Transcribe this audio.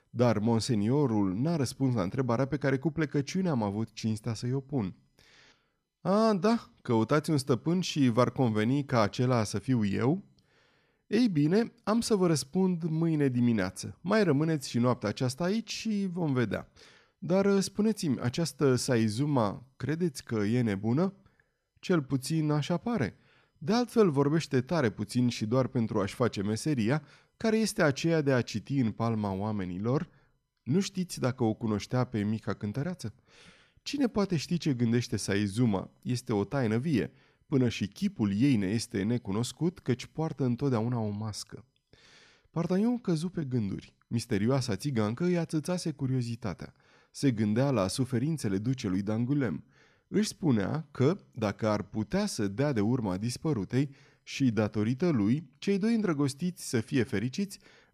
dar monseniorul n-a răspuns la întrebarea pe care cu plecăciune am avut cinsta să-i opun. A, da, căutați un stăpân și v-ar conveni ca acela să fiu eu? Ei bine, am să vă răspund mâine dimineață. Mai rămâneți și noaptea aceasta aici și vom vedea. Dar spuneți-mi, această saizuma credeți că e nebună? Cel puțin așa pare. De altfel vorbește tare puțin și doar pentru a-și face meseria, care este aceea de a citi în palma oamenilor. Nu știți dacă o cunoștea pe mica cântăreață? Cine poate ști ce gândește saizuma? Este o taină vie, până și chipul ei ne este necunoscut, căci poartă întotdeauna o mască. Partaion căzu pe gânduri. Misterioasa țigancă îi atâțase curiozitatea. Se gândea la suferințele ducelui Dangulem. Își spunea că, dacă ar putea să dea de urma dispărutei și datorită lui, cei doi îndrăgostiți să fie fericiți